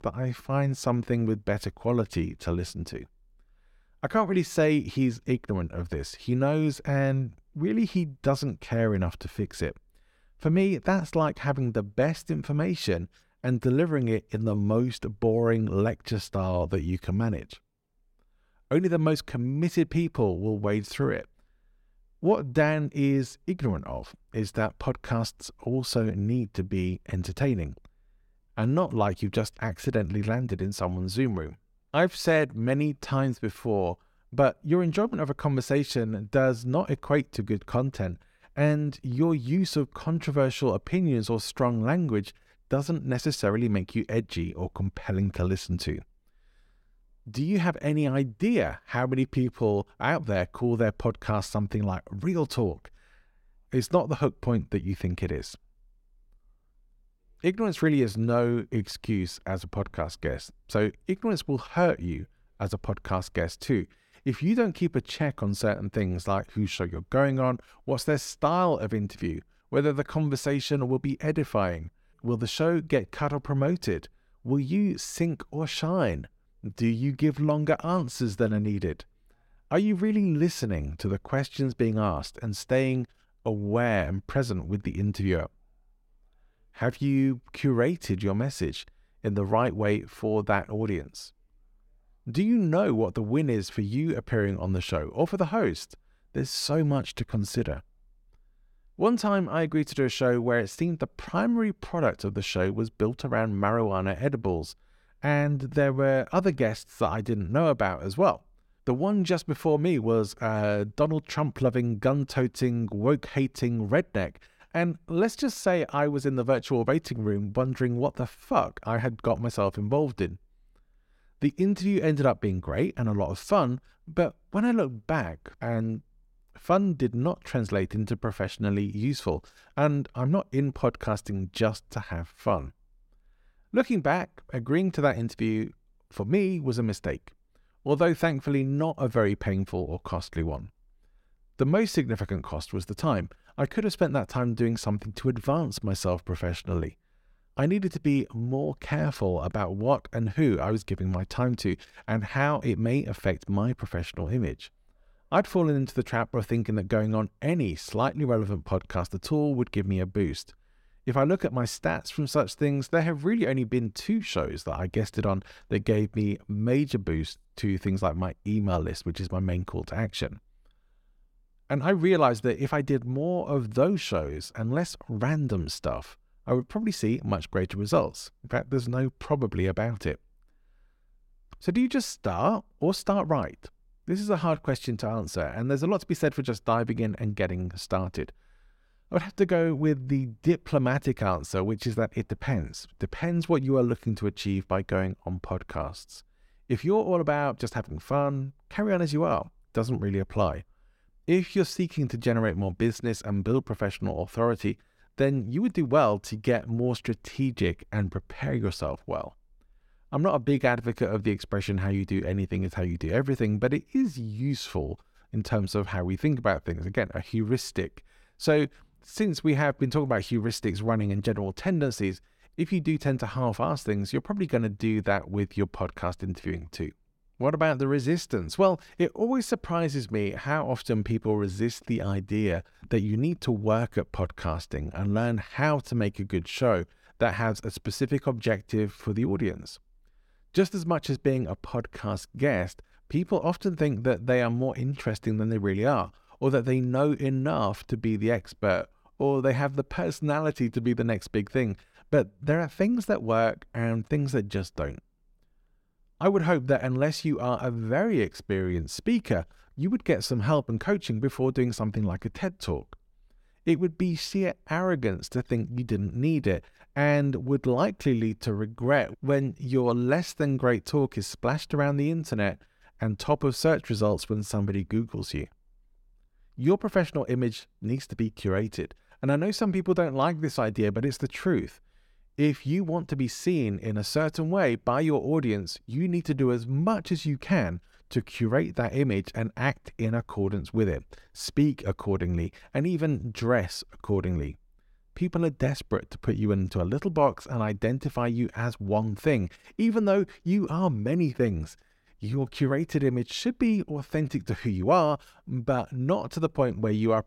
that I find something with better quality to listen to. I can't really say he's ignorant of this. He knows and really he doesn't care enough to fix it. For me, that's like having the best information and delivering it in the most boring lecture style that you can manage. Only the most committed people will wade through it. What Dan is ignorant of is that podcasts also need to be entertaining and not like you've just accidentally landed in someone's Zoom room. I've said many times before, but your enjoyment of a conversation does not equate to good content, and your use of controversial opinions or strong language doesn't necessarily make you edgy or compelling to listen to. Do you have any idea how many people out there call their podcast something like real talk? It's not the hook point that you think it is. Ignorance really is no excuse as a podcast guest. So ignorance will hurt you as a podcast guest too. If you don't keep a check on certain things like whose show you're going on, what's their style of interview, whether the conversation will be edifying, will the show get cut or promoted? Will you sink or shine? Do you give longer answers than are needed? Are you really listening to the questions being asked and staying aware and present with the interviewer? Have you curated your message in the right way for that audience? Do you know what the win is for you appearing on the show or for the host? There's so much to consider. One time I agreed to do a show where it seemed the primary product of the show was built around marijuana edibles, and there were other guests that I didn't know about as well. The one just before me was a Donald Trump loving, gun toting, woke hating redneck and let's just say i was in the virtual waiting room wondering what the fuck i had got myself involved in the interview ended up being great and a lot of fun but when i look back and fun did not translate into professionally useful and i'm not in podcasting just to have fun looking back agreeing to that interview for me was a mistake although thankfully not a very painful or costly one the most significant cost was the time I could have spent that time doing something to advance myself professionally. I needed to be more careful about what and who I was giving my time to and how it may affect my professional image. I'd fallen into the trap of thinking that going on any slightly relevant podcast at all would give me a boost. If I look at my stats from such things, there have really only been two shows that I guested on that gave me major boost to things like my email list, which is my main call to action. And I realized that if I did more of those shows and less random stuff, I would probably see much greater results. In fact, there's no probably about it. So, do you just start or start right? This is a hard question to answer. And there's a lot to be said for just diving in and getting started. I would have to go with the diplomatic answer, which is that it depends. Depends what you are looking to achieve by going on podcasts. If you're all about just having fun, carry on as you are. Doesn't really apply. If you're seeking to generate more business and build professional authority, then you would do well to get more strategic and prepare yourself well. I'm not a big advocate of the expression how you do anything is how you do everything, but it is useful in terms of how we think about things. Again, a heuristic. So since we have been talking about heuristics running in general tendencies, if you do tend to half-ass things, you're probably going to do that with your podcast interviewing too. What about the resistance? Well, it always surprises me how often people resist the idea that you need to work at podcasting and learn how to make a good show that has a specific objective for the audience. Just as much as being a podcast guest, people often think that they are more interesting than they really are, or that they know enough to be the expert, or they have the personality to be the next big thing. But there are things that work and things that just don't. I would hope that unless you are a very experienced speaker, you would get some help and coaching before doing something like a TED talk. It would be sheer arrogance to think you didn't need it and would likely lead to regret when your less than great talk is splashed around the internet and top of search results when somebody Googles you. Your professional image needs to be curated. And I know some people don't like this idea, but it's the truth. If you want to be seen in a certain way by your audience, you need to do as much as you can to curate that image and act in accordance with it, speak accordingly, and even dress accordingly. People are desperate to put you into a little box and identify you as one thing, even though you are many things. Your curated image should be authentic to who you are, but not to the point where you are